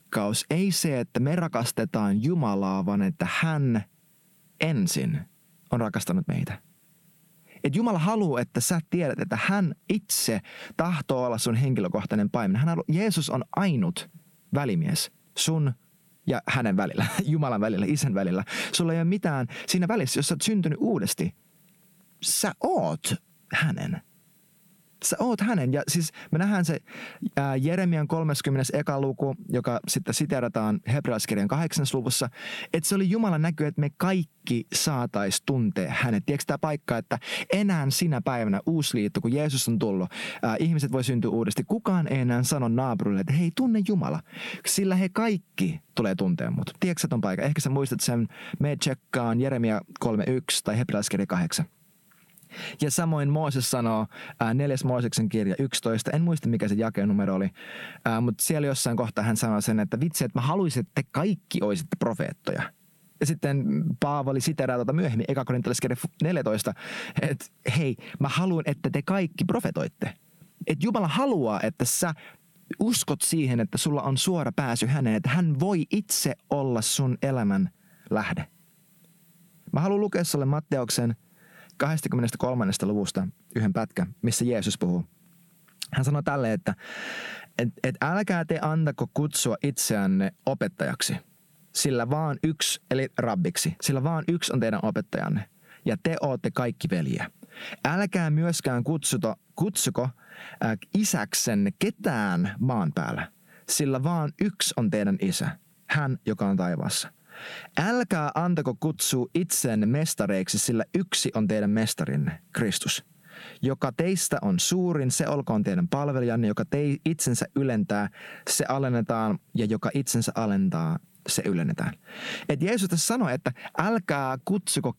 ei se, että me rakastetaan Jumalaa, vaan että Hän ensin on rakastanut meitä. Et Jumala haluaa, että Sä tiedät, että Hän itse tahtoo olla sun henkilökohtainen paimen. Hän on, halu- Jeesus on ainut välimies, sun. Ja hänen välillä, Jumalan välillä, Isän välillä. Sulla ei ole mitään siinä välissä, jos olet syntynyt uudesti. Sä oot hänen sä oot hänen. Ja siis me nähdään se ää, Jeremian 30. eka luku, joka sitten siterataan hebrealaiskirjan 8. luvussa, että se oli Jumala näkyy, että me kaikki saatais tuntea hänet. Tiedätkö tämä paikka, että enää sinä päivänä uusi liitto, kun Jeesus on tullut, ää, ihmiset voi syntyä uudesti. Kukaan ei enää sano naapurille, että hei tunne Jumala, sillä he kaikki tulee tuntea mut. Tiedätkö sä ton paikka? Ehkä sä muistat sen, me tsekkaan Jeremia 3.1 tai hebrealaiskirja 8. Ja samoin Mooses sanoo, neljäs äh, Mooseksen kirja, 11, en muista mikä se jakeen numero oli, äh, mutta siellä jossain kohtaa hän sanoi sen, että vitsi, että mä haluaisin, että te kaikki olisitte profeettoja. Ja sitten Paavali siterää tuota myöhemmin, eka 14, että hei, mä haluan, että te kaikki profetoitte. Että Jumala haluaa, että sä uskot siihen, että sulla on suora pääsy häneen, että hän voi itse olla sun elämän lähde. Mä haluan lukea sulle Matteoksen 23. luvusta yhden pätkä, missä Jeesus puhuu. Hän sanoi tälle, että, että älkää te antako kutsua itseänne opettajaksi, sillä vaan yksi, eli rabbiksi, sillä vaan yksi on teidän opettajanne, ja te olette kaikki veliä. Älkää myöskään kutsuta, kutsuko isäksenne ketään maan päällä, sillä vaan yksi on teidän isä, hän joka on taivaassa. Älkää antako kutsua itsen mestareiksi, sillä yksi on teidän mestarinne, Kristus. Joka teistä on suurin, se olkoon teidän palvelijanne, joka te itsensä ylentää, se alennetaan ja joka itsensä alentaa, se ylennetään. Et Jeesus tässä sanoi, että älkää kutsuko